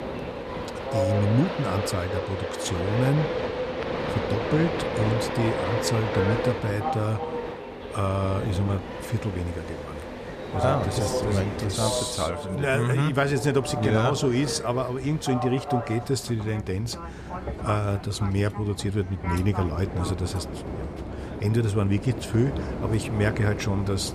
die Minutenanzahl der Produktionen verdoppelt und die Anzahl der Mitarbeiter… Uh, ist um einmal Viertel weniger geworden. Also, ah, das, das ist das, eine interessante das, Zahl. Finde ich. Na, mhm. ich weiß jetzt nicht, ob sie genau ja. so ist, aber aber so in die Richtung geht es, die Tendenz, uh, dass mehr produziert wird mit weniger Leuten. Also, das heißt, ja. Entweder das waren wirklich zu viel, aber ich merke halt schon, dass